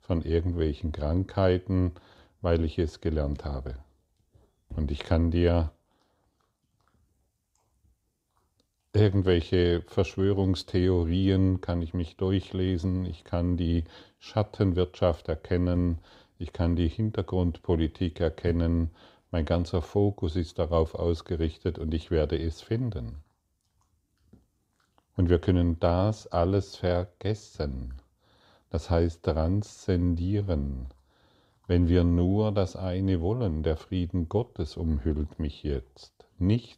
von irgendwelchen Krankheiten, weil ich es gelernt habe. Und ich kann dir irgendwelche Verschwörungstheorien, kann ich mich durchlesen, ich kann die Schattenwirtschaft erkennen, ich kann die Hintergrundpolitik erkennen, mein ganzer Fokus ist darauf ausgerichtet und ich werde es finden. Und wir können das alles vergessen, das heißt transzendieren, wenn wir nur das eine wollen, der Frieden Gottes umhüllt mich jetzt,